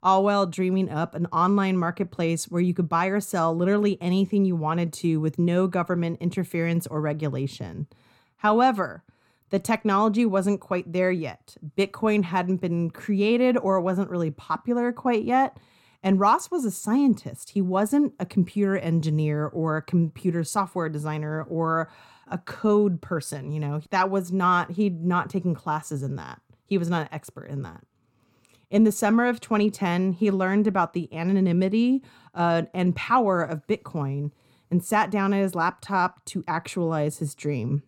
All while dreaming up an online marketplace where you could buy or sell literally anything you wanted to with no government interference or regulation. However the technology wasn't quite there yet bitcoin hadn't been created or it wasn't really popular quite yet and ross was a scientist he wasn't a computer engineer or a computer software designer or a code person you know that was not he'd not taken classes in that he was not an expert in that in the summer of 2010 he learned about the anonymity uh, and power of bitcoin and sat down at his laptop to actualize his dream